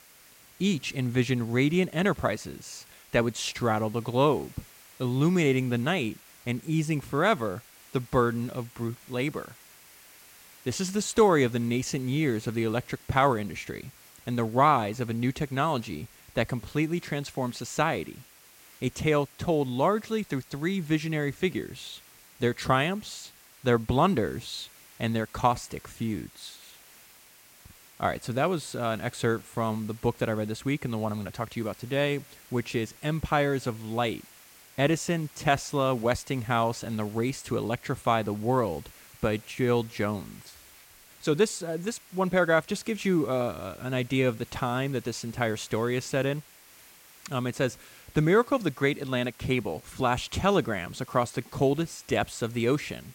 Each envisioned radiant enterprises that would straddle the globe, illuminating the night and easing forever the burden of brute labor. This is the story of the nascent years of the electric power industry and the rise of a new technology that completely transformed society, a tale told largely through three visionary figures their triumphs, their blunders, and their caustic feuds. All right, so that was uh, an excerpt from the book that I read this week and the one I'm going to talk to you about today, which is Empires of Light Edison, Tesla, Westinghouse, and the Race to Electrify the World by Jill Jones. So, this, uh, this one paragraph just gives you uh, an idea of the time that this entire story is set in. Um, it says The miracle of the great Atlantic cable flashed telegrams across the coldest depths of the ocean.